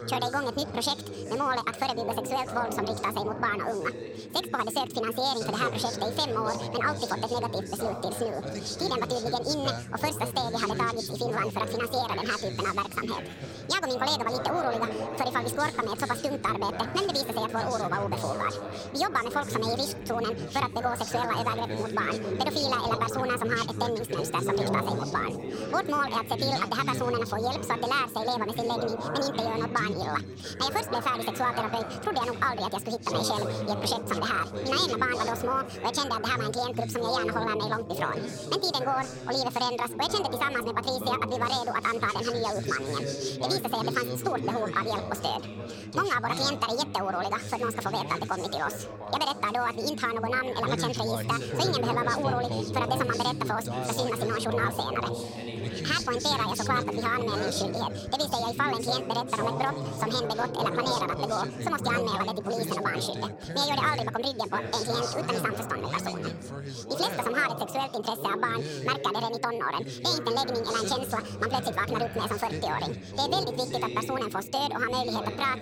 körde igång ett nytt projekt med målet att förebygga sexuellt våld som riktar sig mot barn och unga. Sexpo hade sökt finansiering för det här projektet i fem år, men alltid fått ett negativt beslut tills nu. Tiden var tydligen inne och första steget hade tagits i Finland, för att finansiera den här typen av verksamhet. Jag och min kollega var lite oroliga för ifall vi skulle orka med ett så pass tungt arbete, men det visade sig att vår oro var obefogad. Vi jobbar med folk som är i riskzonen för att begå sexuella övergrepp mot barn. pedofila eller personer som har ett tändningsmönster som riktar sig mot barn. Vårt mål är att se till att de här personerna får hjälp, så att de lär sig leva med sin läggning, men inte gör något barn illa. När jag först blev färdig sexualterapeut trodde jag nog aldrig att jag skulle hitta mig själv i ett projekt som det här. Mina egna barn var då små och jag kände att det här var en klientgrupp som jag gärna håller mig långt ifrån. Men tiden går och livet förändras och jag kände tillsammans med Patricia att vi var redo att anta den här nya utmaningen. Det visade sig att det fanns ett stort behov av hjälp och stöd. Många av våra klienter är jätteoroliga för att någon ska få veta att det kommit till oss. Jag berättar då att vi inte har något namn eller patientregister, så ingen behöver vara orolig för att det som man berättar för oss ska synas i någon journal senare. Här poängterar jag såklart att vi har anmälningsskyldighet, det vill säga ifall en klient berättar om ett brott som hen begått eller planerar att begå, så måste jag anmäla det till polisen och barnskyddet. Men jag gör det aldrig bakom ryggen på en klient, utan i samförstånd med personen. De flesta som har ett sexuellt intresse av barn märker det redan i tonåren. Det är inte en läggning eller en känsla man plötsligt vaknar upp med som 40-åring. Det är väldigt viktigt att personen får stöd och har möjlighet att